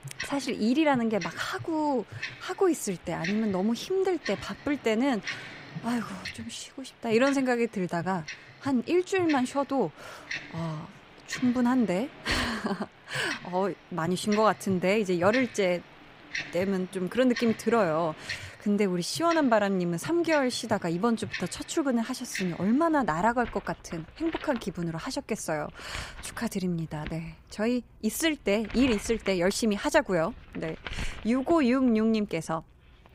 사실 일이라는 게막 하고, 하고 있을 때 아니면 너무 힘들 때, 바쁠 때는, 아이고, 좀 쉬고 싶다. 이런 생각이 들다가, 한 일주일만 쉬어도, 아, 어, 충분한데? 어, 많이 쉰것 같은데? 이제 열흘째 되면 좀 그런 느낌이 들어요. 근데 우리 시원한 바람님은 3개월 쉬다가 이번 주부터 첫 출근을 하셨으니 얼마나 날아갈 것 같은 행복한 기분으로 하셨겠어요. 축하드립니다. 네. 저희 있을 때, 일 있을 때 열심히 하자고요. 네. 6566님께서.